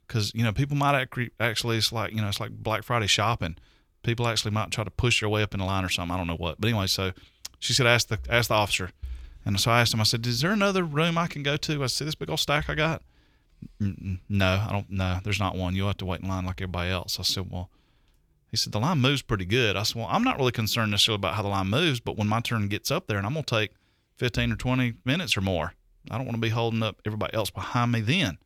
you know people might actually it's like you know it's like black friday shopping people actually might try to push your way up in the line or something i don't know what but anyway so she said ask the ask the officer and so I asked him, I said, is there another room I can go to? I see this big old stack I got. N- n- no, I don't know. There's not one. You'll have to wait in line like everybody else. I said, well, he said, the line moves pretty good. I said, well, I'm not really concerned necessarily about how the line moves, but when my turn gets up there and I'm going to take 15 or 20 minutes or more, I don't want to be holding up everybody else behind me then.